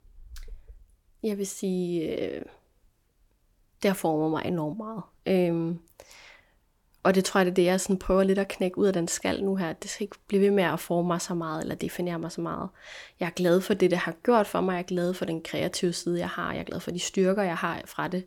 Jeg vil sige, der øh, det har formet mig enormt meget. Øhm. Og det tror jeg, det er, det, jeg prøver lidt at knække ud af den skal nu her. Det skal ikke blive ved med at forme mig så meget, eller definere mig så meget. Jeg er glad for det, det har gjort for mig. Jeg er glad for den kreative side, jeg har. Jeg er glad for de styrker, jeg har fra det.